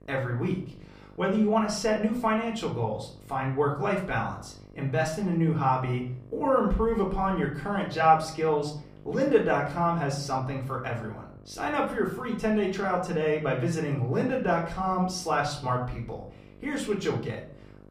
every week whether you want to set new financial goals find work-life balance invest in a new hobby or improve upon your current job skills, lynda.com has something for everyone. Sign up for your free 10 day trial today by visiting lynda.com slash smartpeople. Here's what you'll get.